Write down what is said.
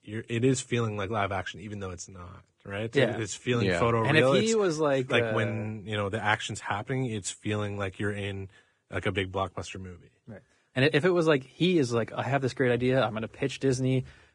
you're, it is feeling like live action even though it's not, right? Yeah. It's feeling yeah. photo realistic And if he it's was like... Like uh... when, you know, the action's happening, it's feeling like you're in like a big blockbuster movie. Right. And if it was like, he is like, I have this great idea. I'm going to pitch Disney.